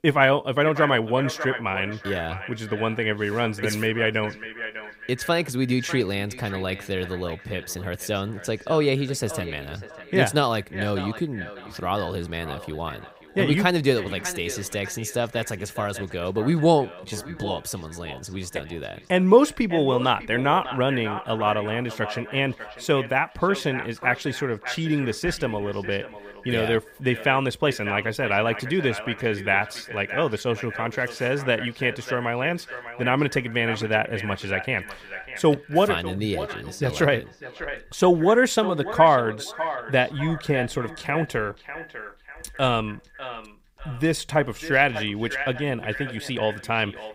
if i if i don't draw my one strip mine yeah which is the one thing everybody runs then it's, maybe i don't it's funny because we do treat lands kind of like they're the little pips in hearthstone it's like oh yeah he just has 10 mana yeah it's not like no you can throttle his mana if you want yeah, we you, kind of do it with like stasis decks and stuff. That's like as far as we'll go. But we won't just blow up someone's lands. We just don't do that. And most people will not. They're not running a lot of land destruction. And so that person is actually sort of cheating the system a little bit. You know, yeah. they they found this place. And like I said, I like to do this because that's like, oh, the social contract says that you can't destroy my lands. Then I'm going to take advantage of that as much as I can. So what finding are, the edges. That's like right. It. So what are some of the cards that you can sort of counter? Um this type of strategy which again i think you see all the time